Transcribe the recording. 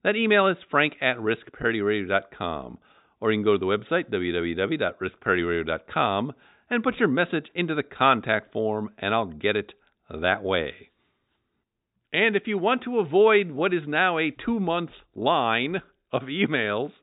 That email is frank at Or you can go to the website, www.riskparityradio.com, and put your message into the contact form, and I'll get it that way. And if you want to avoid what is now a two-month line of emails,